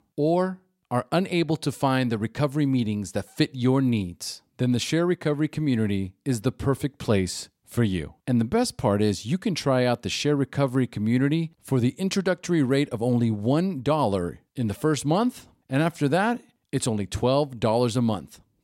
or are unable to find the recovery meetings that fit your needs, then the Share Recovery Community is the perfect place for you. And the best part is you can try out the Share Recovery Community for the introductory rate of only $1 in the first month. And after that, it's only $12 a month